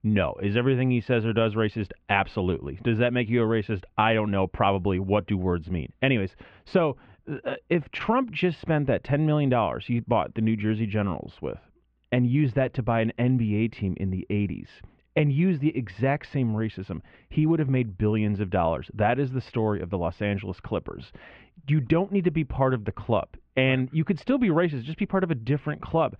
No. Is everything he says or does racist? Absolutely. Does that make you a racist? I don't know. Probably. What do words mean? Anyways, so uh, if Trump just spent that $10 million he bought the New Jersey Generals with, and use that to buy an NBA team in the 80s. And use the exact same racism. He would have made billions of dollars. That is the story of the Los Angeles Clippers. You don't need to be part of the club. And you could still be racist. Just be part of a different club.